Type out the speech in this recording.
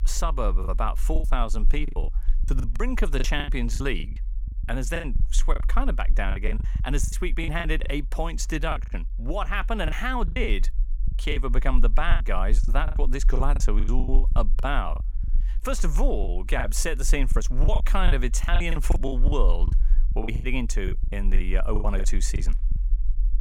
suburb of about four thousand people to the brink of the Champions League, and has then swept kind of back down again, and has this week been handed a points deduction. What happened and how did Kiev become the bad guys? That's what this Golazzo is all about. First of all, Gab, set the scene for us. What kind of Italian football world were we heading into in the 0102 uh, season?